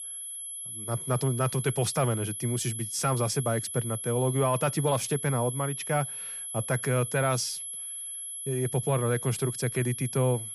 Na, na, tom, na tom to je postavené, že ty musíš byť sám za seba expert na teológiu, ale tá ti bola vštepená od malička a tak teraz... Je populárna dekonštrukcia, kedy títo